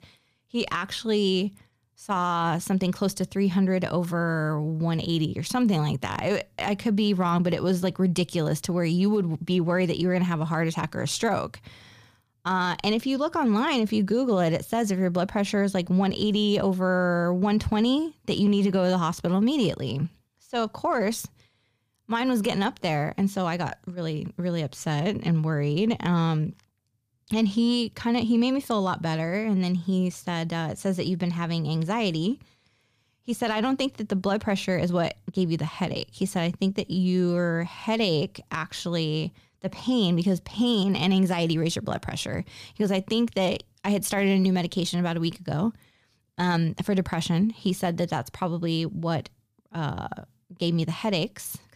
he actually saw something close to 300 over 180 or something like that. I, I could be wrong, but it was like ridiculous to where you would be worried that you were gonna have a heart attack or a stroke. Uh, and if you look online, if you Google it, it says if your blood pressure is like 180 over 120, that you need to go to the hospital immediately. So, of course, mine was getting up there. And so I got really, really upset and worried. Um, and he kind of he made me feel a lot better. And then he said, uh, "It says that you've been having anxiety." He said, "I don't think that the blood pressure is what gave you the headache." He said, "I think that your headache, actually, the pain, because pain and anxiety raise your blood pressure." He goes, "I think that I had started a new medication about a week ago um, for depression." He said that that's probably what uh, gave me the headaches